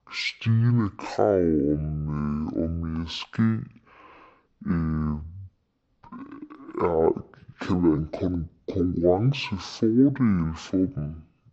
stigende krav om, om ESG. Er, kan være en konkurrencefordel for dem.